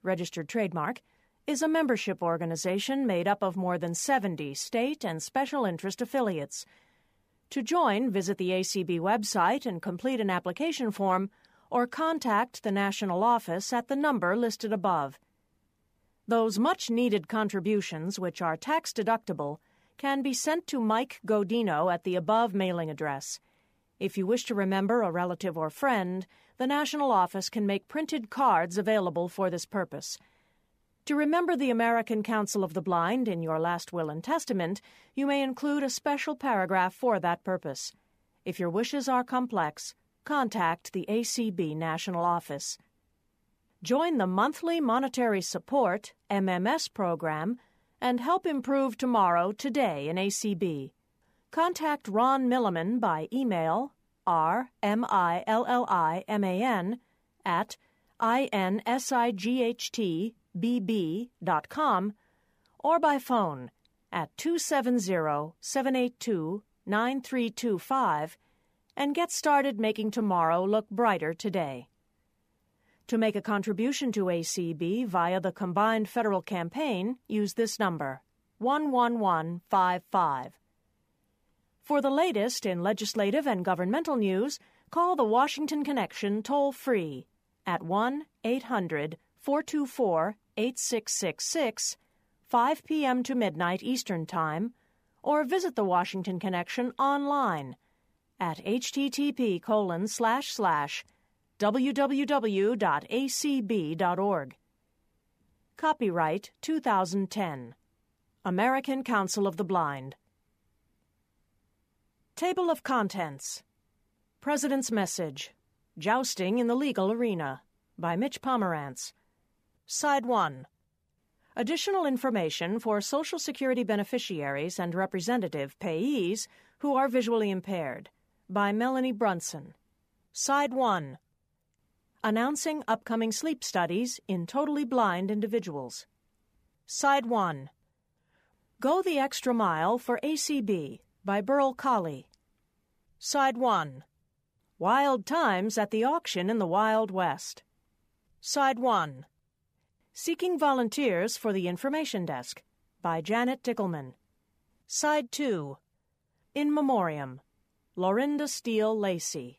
registered trademark, is a membership organization made up of more than 70 state and special interest affiliates. To join, visit the ACB website and complete an application form or contact the national office at the number listed above. Those much needed contributions, which are tax deductible, can be sent to Mike Godino at the above mailing address. If you wish to remember a relative or friend, the national office can make printed cards available for this purpose. To remember the American Council of the Blind in your last will and testament, you may include a special paragraph for that purpose. If your wishes are complex, contact the ACB national office. Join the monthly monetary support (MMS) program and help improve tomorrow today in ACB. Contact Ron Milliman by email rmilliman at com, or by phone at 270 782 9325 and get started making tomorrow look brighter today. To make a contribution to ACB via the combined federal campaign, use this number 11155. For the latest in legislative and governmental news, call the Washington Connection toll free at 1 800 424 8666, 5 p.m. to midnight Eastern Time, or visit the Washington Connection online at http:// www.acb.org. Copyright 2010. American Council of the Blind. Table of Contents. President's Message. Jousting in the Legal Arena. By Mitch Pomerantz. Side 1. Additional information for Social Security beneficiaries and representative payees who are visually impaired. By Melanie Brunson. Side 1 announcing upcoming sleep studies in totally blind individuals. side 1. go the extra mile for acb by burl collie. side 1. wild times at the auction in the wild west. side 1. seeking volunteers for the information desk by janet dickelman. side 2. in memoriam, lorinda steele lacey